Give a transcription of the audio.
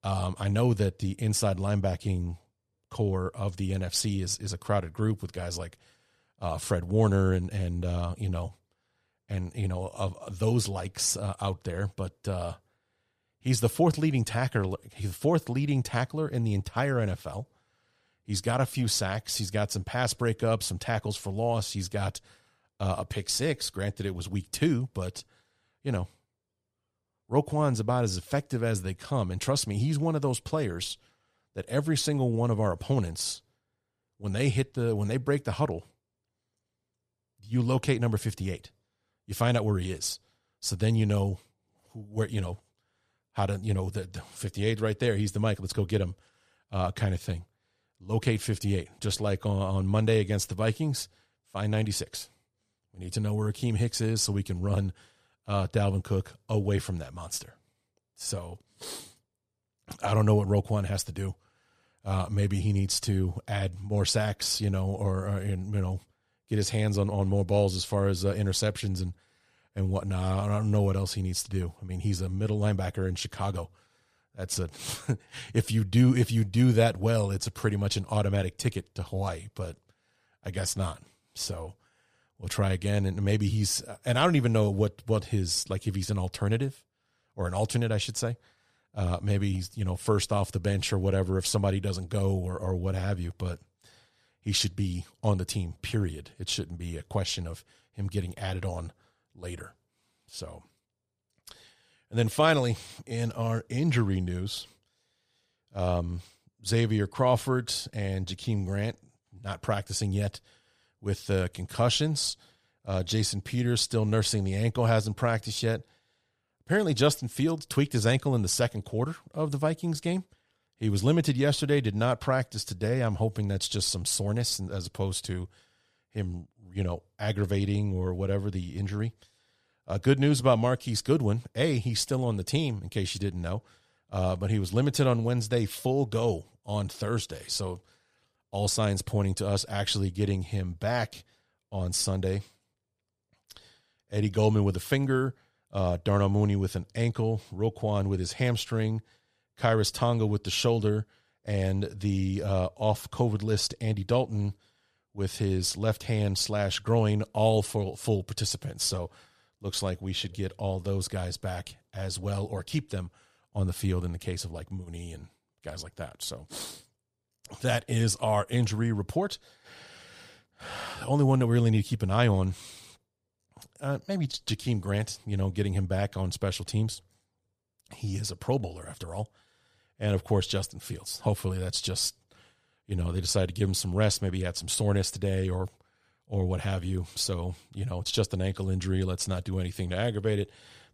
I know that the inside linebacking core of the NFC is, is a crowded group with guys like. Uh, Fred Warner and, and uh, you know, and you know of, of those likes uh, out there. But uh, he's the fourth leading tackler, he's the fourth leading tackler in the entire NFL. He's got a few sacks. He's got some pass breakups, some tackles for loss. He's got uh, a pick six. Granted, it was week two, but you know, Roquan's about as effective as they come. And trust me, he's one of those players that every single one of our opponents, when they hit the when they break the huddle. You locate number 58. You find out where he is. So then you know who, where, you know, how to, you know, the, the 58 right there. He's the Mike. Let's go get him, uh, kind of thing. Locate 58, just like on, on Monday against the Vikings, find 96. We need to know where Akeem Hicks is so we can run uh, Dalvin Cook away from that monster. So I don't know what Roquan has to do. Uh, maybe he needs to add more sacks, you know, or, in you know, get his hands on, on more balls as far as uh, interceptions and and whatnot i don't know what else he needs to do i mean he's a middle linebacker in chicago that's a if you do if you do that well it's a pretty much an automatic ticket to hawaii but i guess not so we'll try again and maybe he's and i don't even know what what his like if he's an alternative or an alternate i should say uh maybe he's you know first off the bench or whatever if somebody doesn't go or or what have you but he should be on the team, period. It shouldn't be a question of him getting added on later. So, and then finally, in our injury news, um, Xavier Crawford and Jakeem Grant not practicing yet with uh, concussions. Uh, Jason Peters still nursing the ankle, hasn't practiced yet. Apparently, Justin Fields tweaked his ankle in the second quarter of the Vikings game. He was limited yesterday. Did not practice today. I'm hoping that's just some soreness, as opposed to him, you know, aggravating or whatever the injury. Uh, good news about Marquise Goodwin. A, he's still on the team, in case you didn't know. Uh, but he was limited on Wednesday. Full go on Thursday. So all signs pointing to us actually getting him back on Sunday. Eddie Goldman with a finger. Uh, Darno Mooney with an ankle. Roquan with his hamstring. Kairos Tonga with the shoulder and the uh, off COVID list, Andy Dalton with his left hand slash groin, all full, full participants. So, looks like we should get all those guys back as well or keep them on the field in the case of like Mooney and guys like that. So, that is our injury report. The only one that we really need to keep an eye on, uh, maybe Jakeem Grant, you know, getting him back on special teams. He is a Pro Bowler, after all and of course justin fields hopefully that's just you know they decided to give him some rest maybe he had some soreness today or or what have you so you know it's just an ankle injury let's not do anything to aggravate it